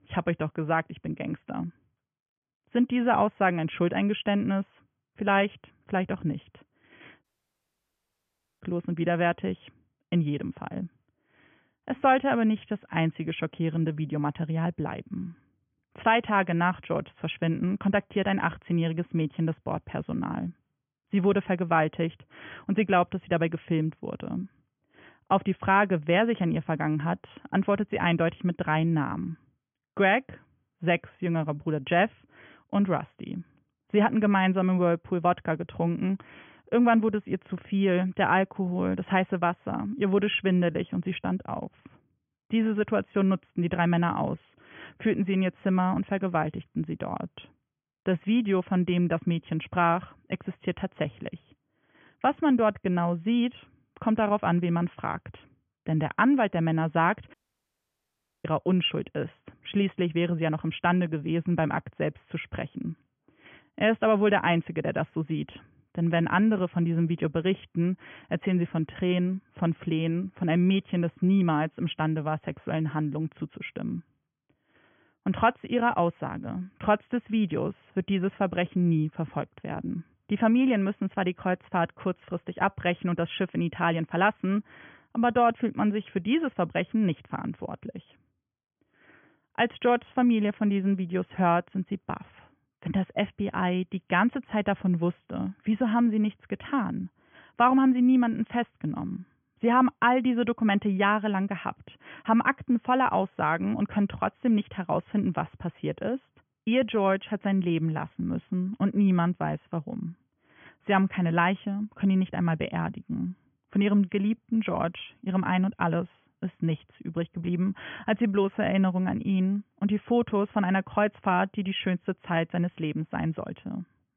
ich habe euch doch gesagt, ich bin Gangster. Sind diese Aussagen ein Schuldeingeständnis? Vielleicht, vielleicht auch nicht. geschmacklos und widerwärtig? In jedem Fall. Es sollte aber nicht das einzige schockierende Videomaterial bleiben. Zwei Tage nach Georges Verschwinden kontaktiert ein 18-jähriges Mädchen das Bordpersonal. Sie wurde vergewaltigt und sie glaubt, dass sie dabei gefilmt wurde. Auf die Frage, wer sich an ihr vergangen hat, antwortet sie eindeutig mit drei Namen: Greg, sechs jüngerer Bruder Jeff und Rusty. Sie hatten gemeinsam im Whirlpool Wodka getrunken, irgendwann wurde es ihr zu viel, der Alkohol, das heiße Wasser, ihr wurde schwindelig und sie stand auf. Diese Situation nutzten die drei Männer aus, führten sie in ihr Zimmer und vergewaltigten sie dort. Das Video, von dem das Mädchen sprach, existiert tatsächlich. Was man dort genau sieht, kommt darauf an, wen man fragt. Denn der Anwalt der Männer sagt, ihrer Unschuld ist, schließlich wäre sie ja noch imstande gewesen, beim Akt selbst zu sprechen. Er ist aber wohl der Einzige, der das so sieht. Denn wenn andere von diesem Video berichten, erzählen sie von Tränen, von Flehen, von einem Mädchen, das niemals imstande war, sexuellen Handlungen zuzustimmen. Und trotz ihrer Aussage, trotz des Videos, wird dieses Verbrechen nie verfolgt werden. Die Familien müssen zwar die Kreuzfahrt kurzfristig abbrechen und das Schiff in Italien verlassen, aber dort fühlt man sich für dieses Verbrechen nicht verantwortlich. Als George's Familie von diesen Videos hört, sind sie baff. Wenn das FBI die ganze Zeit davon wusste, wieso haben sie nichts getan? Warum haben sie niemanden festgenommen? Sie haben all diese Dokumente jahrelang gehabt, haben Akten voller Aussagen und können trotzdem nicht herausfinden, was passiert ist. Ihr George hat sein Leben lassen müssen, und niemand weiß warum. Sie haben keine Leiche, können ihn nicht einmal beerdigen. Von ihrem geliebten George, ihrem Ein und Alles, ist nichts übrig geblieben, als die bloße Erinnerung an ihn und die Fotos von einer Kreuzfahrt, die die schönste Zeit seines Lebens sein sollte.